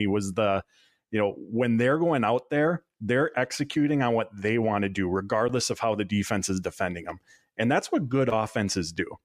was the you know when they're going out there they're executing on what they want to do regardless of how the defense is defending them and that's what good offenses do